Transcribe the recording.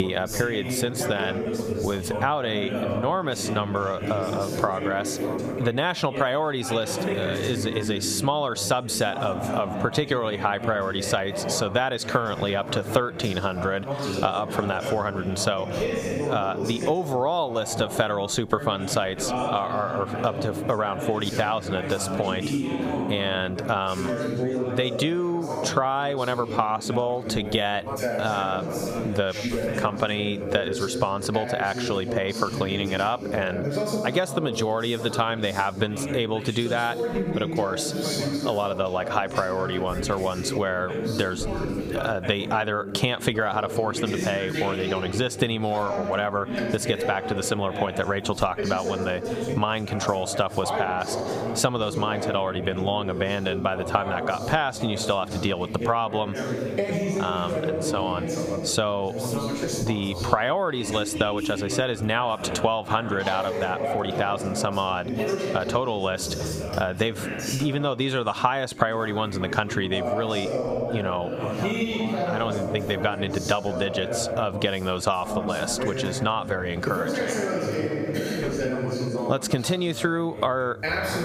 uh, period since then, without a enormous number of, uh, of progress. The National Priorities List uh, is is a smaller subset of of particularly high priority sites, so that is currently up to thirteen hundred, uh, up from that four hundred and so. Uh, the overall list of federal Superfund sites are, are up to around forty thousand at this point, and um, they do try whenever possible to get uh, the company that is responsible to actually pay for cleaning it up and i guess the majority of the time they have been able to do that but of course a lot of the like high priority ones are ones where there's uh, they either can't figure out how to force them to pay or they don't exist anymore or whatever this gets back to the similar point that rachel talked about when the mind control stuff was passed some of those mines had already been long abandoned by the time that got passed and you still have to deal with the problem um, and so on so the priorities list though which as i said is now up to 1200 out of that 40000 some odd uh, total list uh, they've even though these are the highest priority ones in the country they've really you know i don't even think they've gotten into double digits of getting those off the list which is not very encouraging let's continue through our